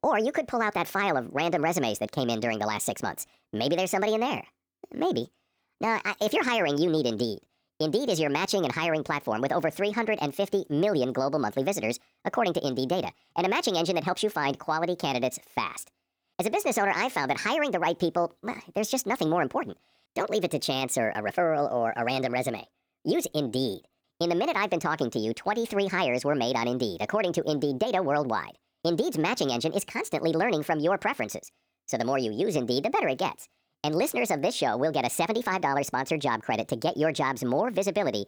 Or you could pull out that file of random resumes that came in during the last six months. Maybe there's somebody in there. Maybe. Now, I, if you're hiring, you need Indeed. Indeed is your matching and hiring platform with over 350 million global monthly visitors, according to Indeed data, and a matching engine that helps you find quality candidates fast. As a business owner, I've found that hiring the right people. Well, there's just nothing more important. Don't leave it to chance or a referral or a random resume. Use Indeed. In the minute I've been talking to you, 23 hires were made on Indeed, according to Indeed data worldwide. Indeed's matching engine is constantly learning from your preferences, so the more you use Indeed, the better it gets. And listeners of this show will get a $75 sponsored job credit to get your jobs more visibility